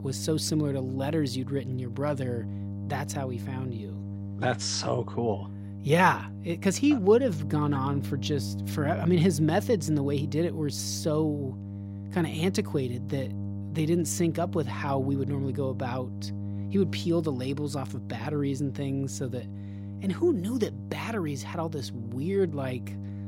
was so similar to letters you'd written your brother. That's how he found you. That's so cool. Yeah, because he would have gone on for just for. I mean, his methods and the way he did it were so kind of antiquated that they didn't sync up with how we would normally go about. He would peel the labels off of batteries and things, so that and who knew that batteries had all this weird like